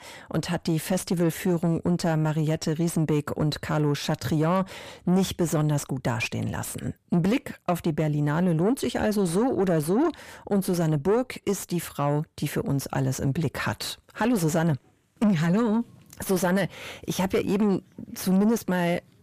und hat die Festivalführung unter Mariette Riesenbeek und Carlo Chatrian nicht besonders gut dastehen lassen. Ein Blick auf die Berlinale lohnt sich also so oder so. Und Susanne Burg ist die Frau, die für uns alles im Blick hat. Hallo, Susanne. Hallo. Susanne, ich habe ja eben zumindest mal.